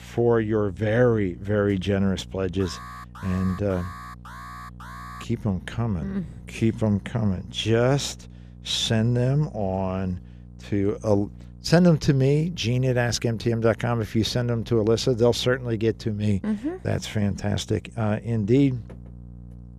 for your very very generous pledges and uh, keep them coming mm-hmm. keep them coming just send them on to a uh, send them to me gene at askmtm.com if you send them to alyssa they'll certainly get to me mm-hmm. that's fantastic uh, indeed